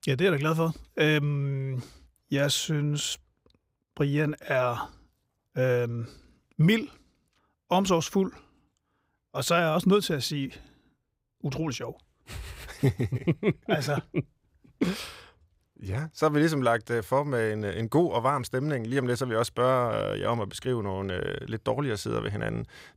Ja, det er jeg da glad for. Øhm, jeg synes, Brian er øhm, mild, omsorgsfuld. Og så er jeg også nødt til at sige utrolig sjov. altså. ja, så har vi ligesom lagt for med en, en, god og varm stemning. Lige om lidt, så vil jeg også spørge jer øh, om at beskrive nogle øh, lidt dårligere sider ved hinanden.